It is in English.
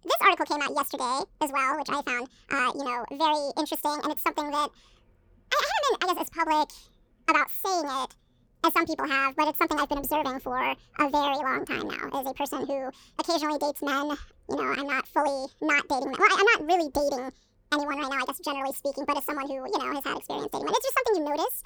This article came out yesterday as well, which I found, uh, you know, very interesting. And it's something that I, I haven't been, I guess, as public about saying it as some people have, but it's something I've been observing for a very long time now as a person who occasionally dates men you know i'm not fully not dating men well I, i'm not really dating anyone right now i guess generally speaking but as someone who you know has had experience dating men it's just something you notice